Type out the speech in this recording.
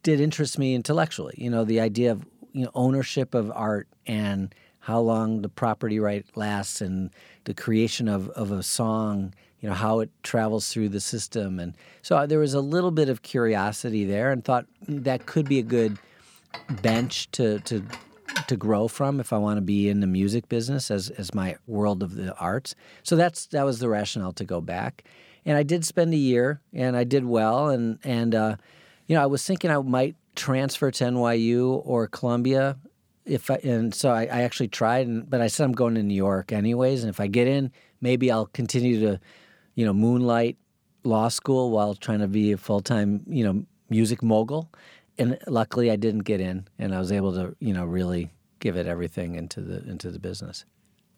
did interest me intellectually. You know, the idea of you know, ownership of art and how long the property right lasts and the creation of, of a song, you know, how it travels through the system. And so there was a little bit of curiosity there and thought that could be a good bench to, to, to grow from, if I want to be in the music business as as my world of the arts, so that's that was the rationale to go back, and I did spend a year and I did well and and uh, you know I was thinking I might transfer to NYU or Columbia if I, and so I, I actually tried and but I said I'm going to New York anyways and if I get in maybe I'll continue to you know moonlight law school while trying to be a full time you know music mogul. And luckily, I didn't get in, and I was able to, you know, really give it everything into the into the business